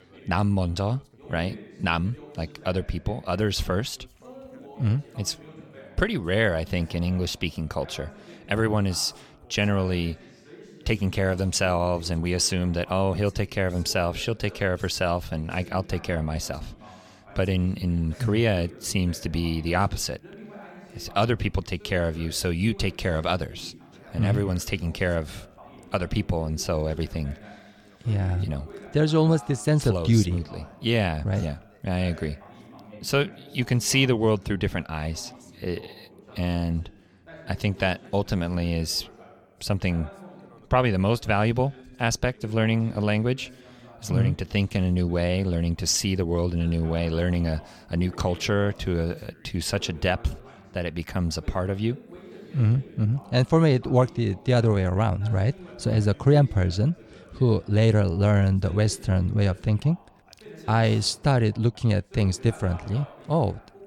nam right nam like other people others first Mm-hmm. It's pretty rare, I think, in English-speaking culture. Everyone is generally taking care of themselves, and we assume that oh, he'll take care of himself, she'll take care of herself, and I, I'll take care of myself. But in, in mm-hmm. Korea, it seems to be the opposite. It's other people take care of you, so you take care of others, and mm-hmm. everyone's taking care of other people, and so everything. Yeah, you know, there's almost this sense of beauty. Smoothly. Yeah, right. Yeah, I agree. So, you can see the world through different eyes. And I think that ultimately is something, probably the most valuable aspect of learning a language is mm-hmm. learning to think in a new way, learning to see the world in a new way, learning a, a new culture to, a, to such a depth that it becomes a part of you. Mm-hmm. Mm-hmm. And for me, it worked the, the other way around, right? So, as a Korean person who later learned the Western way of thinking, i started looking at things differently oh